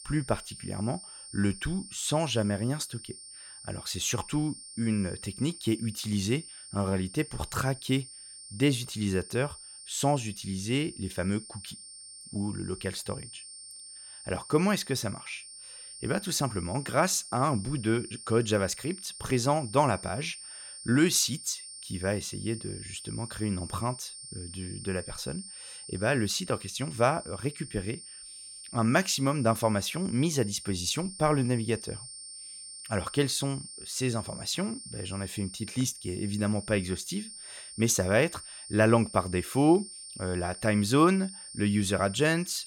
plus particulièrement, le tout sans jamais rien stocker. Alors c'est surtout une technique qui est utilisée en réalité pour traquer des utilisateurs sans utiliser les fameux cookies ou le local storage. Alors comment est-ce que ça marche Et bien tout simplement grâce à un bout de code JavaScript présent dans la page, le site qui va essayer de justement créer une empreinte de, de la personne, et bien, le site en question va récupérer un maximum d'informations mises à disposition par le navigateur. Alors, quelles sont ces informations? Ben, j'en ai fait une petite liste qui est évidemment pas exhaustive, mais ça va être la langue par défaut, euh, la time zone, le user agent,